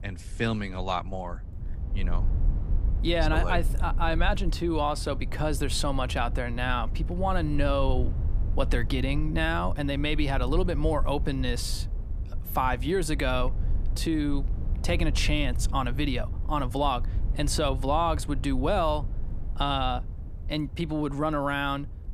and filming a lot more you know? Yeah. So and I, like, I, I imagine too, also, because there's so much out there now, people want to know what they're getting now. And they maybe had a little bit more openness five years ago to taking a chance on a video, on a vlog. And so vlogs would do well. Uh, and people would run around